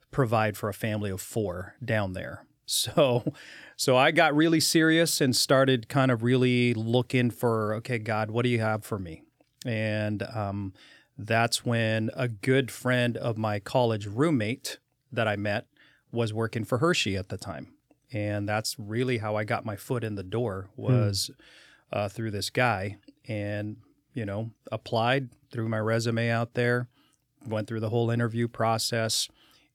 provide for a family of four down there. So, so i got really serious and started kind of really looking for okay god what do you have for me and um, that's when a good friend of my college roommate that i met was working for hershey at the time and that's really how i got my foot in the door was mm. uh, through this guy and you know applied through my resume out there went through the whole interview process